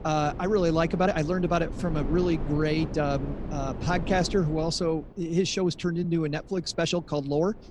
Uh, i really like about it i learned about it from a really great um, uh, podcaster who also his show was turned into a netflix special called lore